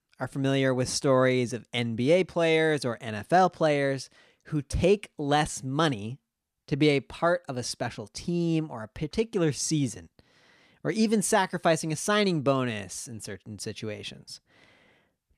are familiar with stories of NBA players or NFL players who take less money to be a part of a special team or a particular season or even sacrificing a signing bonus in certain situations.